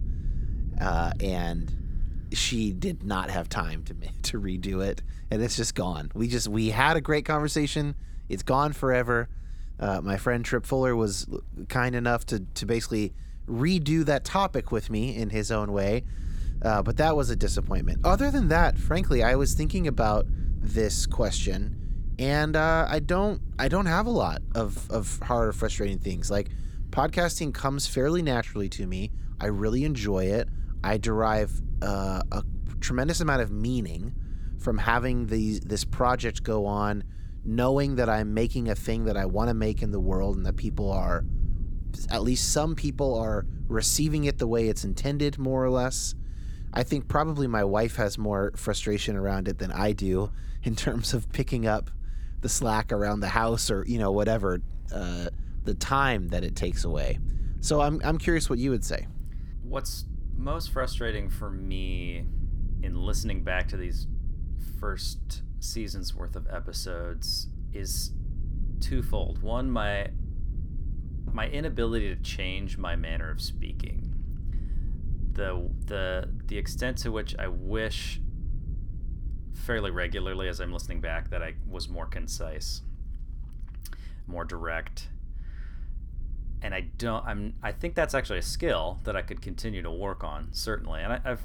Uh and she did not have time to to redo it, and it's just gone. We just we had a great conversation. It's gone forever. Uh, my friend Trip Fuller was kind enough to to basically redo that topic with me in his own way, uh, but that was a disappointment. Other than that, frankly, I was thinking about this question, and uh, I don't I don't have a lot of of hard or frustrating things. Like podcasting comes fairly naturally to me. I really enjoy it. I derive uh, a tremendous amount of meaning from having these, this project go on, knowing that I'm making a thing that I want to make in the world, and that people are, at least some people are receiving it the way it's intended, more or less. I think probably my wife has more frustration around it than I do in terms of picking up the slack around the house or you know whatever uh, the time that it takes away. So I'm I'm curious what you would say. What's most frustrating for me in listening back to these first seasons worth of episodes is twofold one my my inability to change my manner of speaking the the the extent to which i wish fairly regularly as i'm listening back that i was more concise more direct and I don't I'm I think that's actually a skill that I could continue to work on, certainly. And I, I've